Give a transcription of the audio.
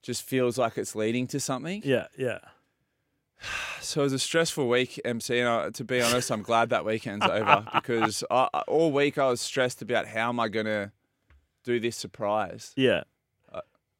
just feels like it's leading to something yeah yeah so it was a stressful week mc and I, to be honest I'm glad that weekend's over because I, I, all week I was stressed about how am I going to do this surprise yeah uh,